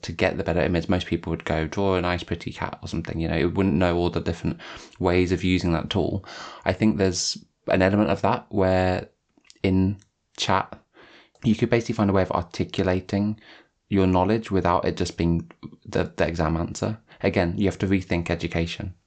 to get the better image. Most people would go, draw a nice pretty cat or something. You know, it wouldn't know all the different ways of using that tool. I think there's an element of that where in chat, you could basically find a way of articulating your knowledge without it just being the, the exam answer. Again, you have to rethink education,